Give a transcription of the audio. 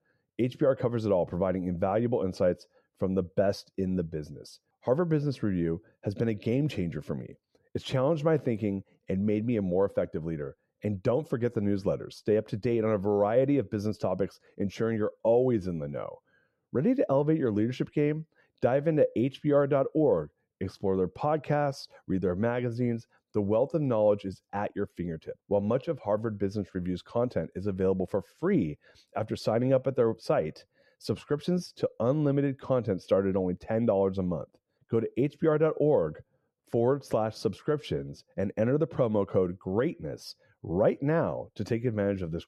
hbr covers it all providing invaluable insights from the best in the business Harvard Business Review has been a game changer for me. It's challenged my thinking and made me a more effective leader. And don't forget the newsletters. Stay up to date on a variety of business topics, ensuring you're always in the know. Ready to elevate your leadership game? Dive into HBR.org, explore their podcasts, read their magazines. The wealth of knowledge is at your fingertips. While much of Harvard Business Review's content is available for free after signing up at their site, subscriptions to unlimited content start at only $10 a month go to hbr.org forward slash subscriptions and enter the promo code greatness right now to take advantage of this